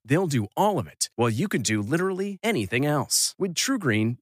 They'll do all of it, while well, you can do literally anything else. With True Green,